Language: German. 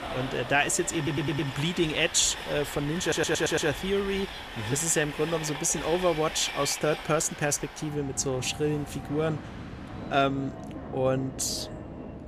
Und äh, da ist jetzt eben Bleeding Edge äh, von Ninja Theory. Mhm. Das ist ja im Grunde genommen so ein bisschen Overwatch aus Third-Person-Perspektive mit so schrillen Figuren. Ähm, und